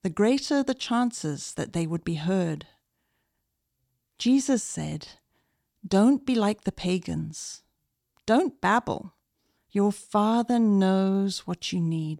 the greater the chances that they would be heard jesus said don't be like the pagans don't babble your father knows what you